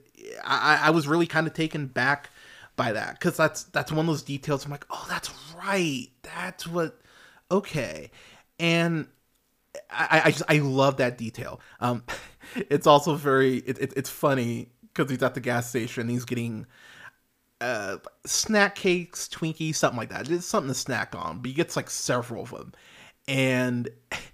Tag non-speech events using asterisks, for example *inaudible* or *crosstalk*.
I, I was really kind of taken back by that. Cause that's, that's one of those details. I'm like, Oh, that's right. That's what, okay. And I, I just I love that detail. Um, *laughs* it's also very, it's, it, it's funny cause he's at the gas station. And he's getting, uh, snack cakes, Twinkies, something like that. It's something to snack on, but he gets like several of them. And